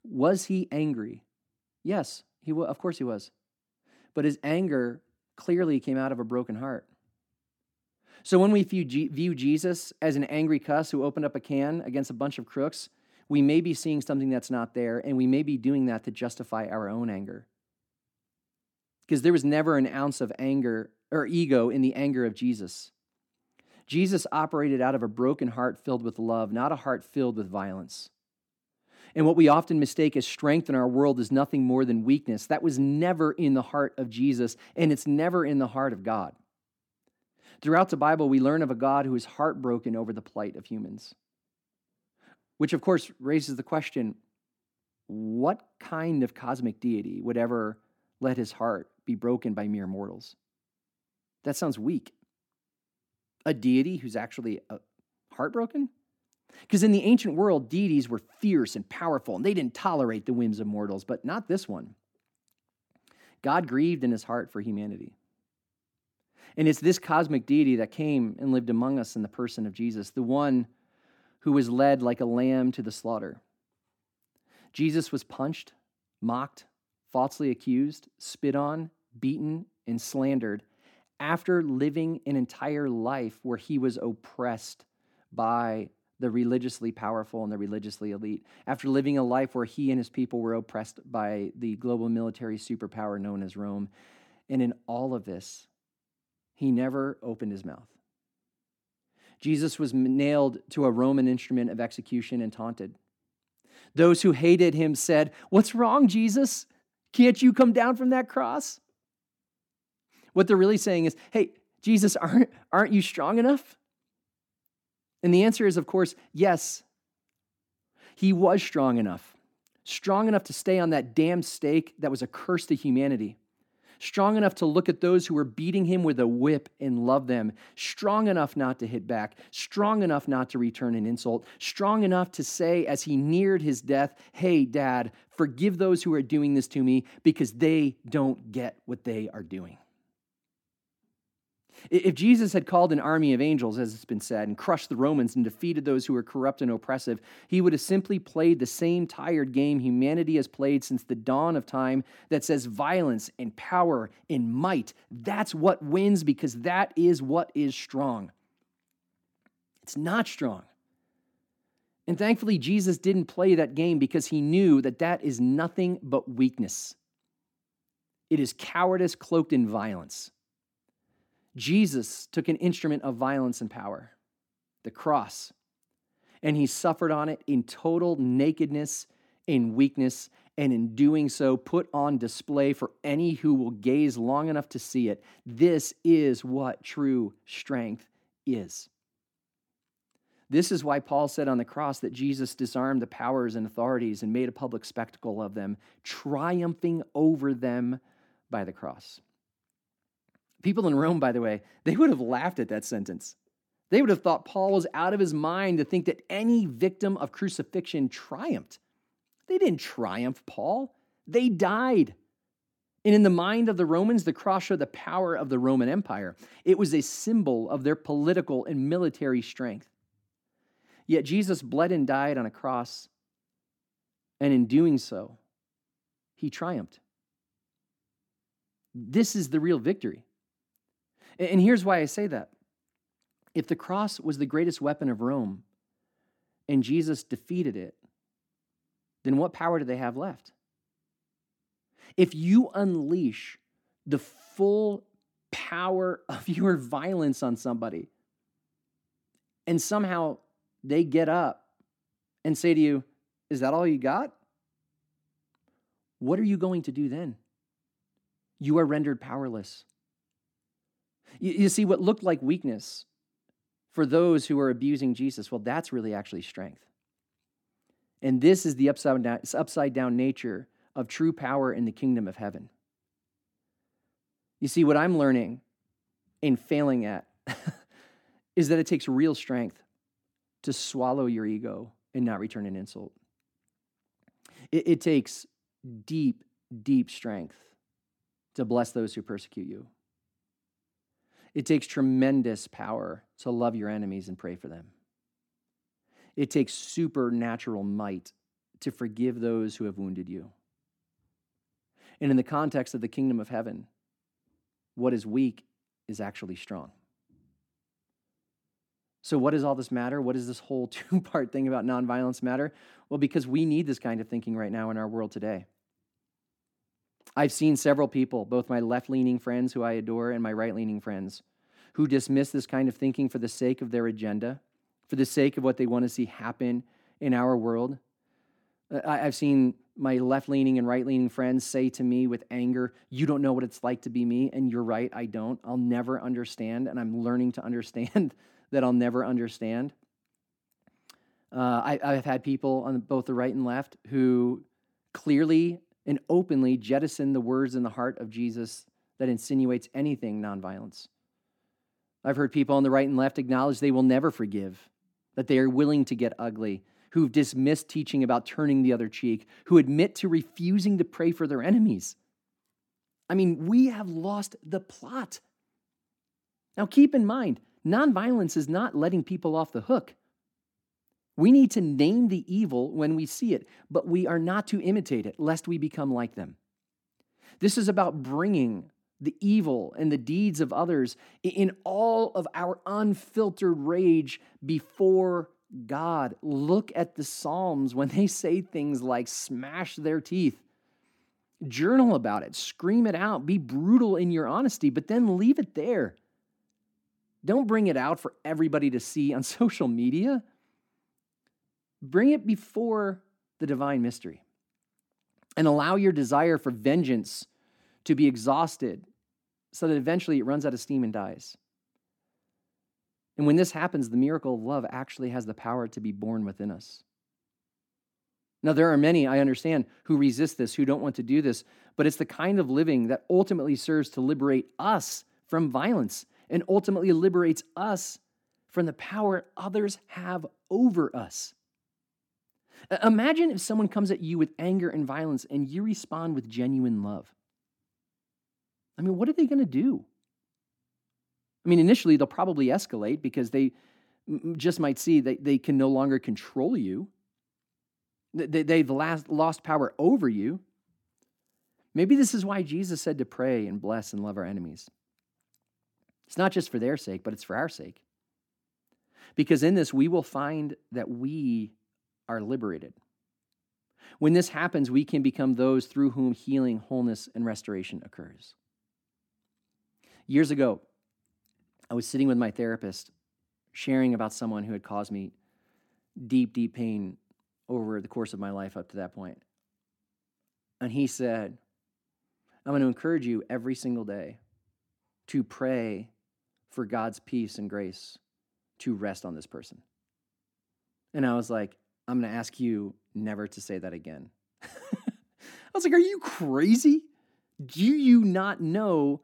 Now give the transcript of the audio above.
Was he angry? Yes, he w- of course he was. But his anger clearly came out of a broken heart. So when we view, G- view Jesus as an angry cuss who opened up a can against a bunch of crooks, we may be seeing something that's not there and we may be doing that to justify our own anger. Because there was never an ounce of anger or ego in the anger of Jesus. Jesus operated out of a broken heart filled with love, not a heart filled with violence. And what we often mistake as strength in our world is nothing more than weakness. That was never in the heart of Jesus, and it's never in the heart of God. Throughout the Bible, we learn of a God who is heartbroken over the plight of humans, which of course raises the question what kind of cosmic deity would ever let his heart be broken by mere mortals? That sounds weak. A deity who's actually heartbroken? Because in the ancient world, deities were fierce and powerful and they didn't tolerate the whims of mortals, but not this one. God grieved in his heart for humanity. And it's this cosmic deity that came and lived among us in the person of Jesus, the one who was led like a lamb to the slaughter. Jesus was punched, mocked, falsely accused, spit on, beaten, and slandered. After living an entire life where he was oppressed by the religiously powerful and the religiously elite, after living a life where he and his people were oppressed by the global military superpower known as Rome, and in all of this, he never opened his mouth. Jesus was nailed to a Roman instrument of execution and taunted. Those who hated him said, What's wrong, Jesus? Can't you come down from that cross? What they're really saying is, hey, Jesus, aren't, aren't you strong enough? And the answer is, of course, yes. He was strong enough. Strong enough to stay on that damn stake that was a curse to humanity. Strong enough to look at those who were beating him with a whip and love them. Strong enough not to hit back. Strong enough not to return an insult. Strong enough to say, as he neared his death, hey, dad, forgive those who are doing this to me because they don't get what they are doing. If Jesus had called an army of angels, as it's been said, and crushed the Romans and defeated those who were corrupt and oppressive, he would have simply played the same tired game humanity has played since the dawn of time that says violence and power and might, that's what wins because that is what is strong. It's not strong. And thankfully, Jesus didn't play that game because he knew that that is nothing but weakness, it is cowardice cloaked in violence. Jesus took an instrument of violence and power, the cross, and he suffered on it in total nakedness, in weakness, and in doing so, put on display for any who will gaze long enough to see it. This is what true strength is. This is why Paul said on the cross that Jesus disarmed the powers and authorities and made a public spectacle of them, triumphing over them by the cross. People in Rome, by the way, they would have laughed at that sentence. They would have thought Paul was out of his mind to think that any victim of crucifixion triumphed. They didn't triumph, Paul. They died. And in the mind of the Romans, the cross showed the power of the Roman Empire, it was a symbol of their political and military strength. Yet Jesus bled and died on a cross, and in doing so, he triumphed. This is the real victory. And here's why I say that. If the cross was the greatest weapon of Rome and Jesus defeated it, then what power do they have left? If you unleash the full power of your violence on somebody and somehow they get up and say to you, Is that all you got? What are you going to do then? You are rendered powerless. You see, what looked like weakness for those who are abusing Jesus, well, that's really actually strength. And this is the upside down, it's upside down nature of true power in the kingdom of heaven. You see, what I'm learning and failing at is that it takes real strength to swallow your ego and not return an insult. It, it takes deep, deep strength to bless those who persecute you. It takes tremendous power to love your enemies and pray for them. It takes supernatural might to forgive those who have wounded you. And in the context of the kingdom of heaven, what is weak is actually strong. So, what does all this matter? What does this whole two part thing about nonviolence matter? Well, because we need this kind of thinking right now in our world today. I've seen several people, both my left leaning friends who I adore and my right leaning friends, who dismiss this kind of thinking for the sake of their agenda, for the sake of what they want to see happen in our world. I- I've seen my left leaning and right leaning friends say to me with anger, You don't know what it's like to be me. And you're right, I don't. I'll never understand. And I'm learning to understand that I'll never understand. Uh, I- I've had people on both the right and left who clearly. And openly jettison the words in the heart of Jesus that insinuates anything nonviolence. I've heard people on the right and left acknowledge they will never forgive, that they are willing to get ugly, who've dismissed teaching about turning the other cheek, who admit to refusing to pray for their enemies. I mean, we have lost the plot. Now, keep in mind nonviolence is not letting people off the hook. We need to name the evil when we see it, but we are not to imitate it lest we become like them. This is about bringing the evil and the deeds of others in all of our unfiltered rage before God. Look at the Psalms when they say things like smash their teeth, journal about it, scream it out, be brutal in your honesty, but then leave it there. Don't bring it out for everybody to see on social media. Bring it before the divine mystery and allow your desire for vengeance to be exhausted so that eventually it runs out of steam and dies. And when this happens, the miracle of love actually has the power to be born within us. Now, there are many, I understand, who resist this, who don't want to do this, but it's the kind of living that ultimately serves to liberate us from violence and ultimately liberates us from the power others have over us. Imagine if someone comes at you with anger and violence and you respond with genuine love. I mean, what are they going to do? I mean, initially, they'll probably escalate because they just might see that they can no longer control you. They've lost power over you. Maybe this is why Jesus said to pray and bless and love our enemies. It's not just for their sake, but it's for our sake. Because in this, we will find that we. Are liberated. When this happens, we can become those through whom healing, wholeness, and restoration occurs. Years ago, I was sitting with my therapist sharing about someone who had caused me deep, deep pain over the course of my life up to that point. And he said, I'm going to encourage you every single day to pray for God's peace and grace to rest on this person. And I was like, I'm gonna ask you never to say that again. I was like, "Are you crazy? Do you not know,